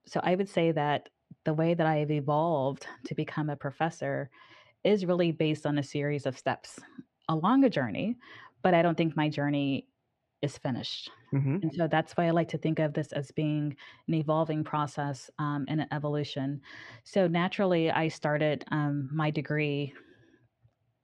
so I would say that the way that I have evolved to become a professor is really based on a series of steps along a journey, but I don't think my journey. Is finished. Mm-hmm. And so that's why I like to think of this as being an evolving process um, and an evolution. So naturally, I started um, my degree